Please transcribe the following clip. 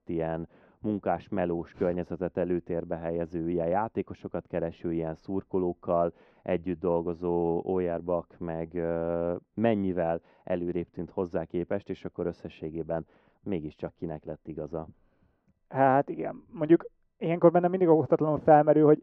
ilyen munkás melós környezetet előtérbe helyező ilyen játékosokat kereső ilyen szurkolókkal együtt dolgozó olyárbak meg ö, mennyivel előrébb tűnt hozzá képest, és akkor összességében mégiscsak kinek lett igaza. Hát igen, mondjuk Ilyenkor bennem mindig okozhatatlanul felmerül, hogy